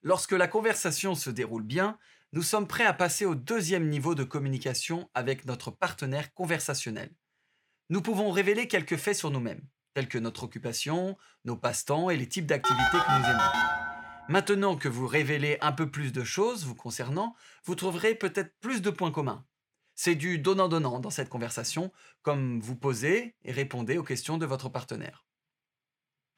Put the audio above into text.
Lorsque la conversation se déroule bien, nous sommes prêts à passer au deuxième niveau de communication avec notre partenaire conversationnel. Nous pouvons révéler quelques faits sur nous-mêmes, tels que notre occupation, nos passe-temps et les types d'activités que nous aimons. Maintenant que vous révélez un peu plus de choses vous concernant, vous trouverez peut-être plus de points communs. C'est du donnant-donnant dans cette conversation, comme vous posez et répondez aux questions de votre partenaire.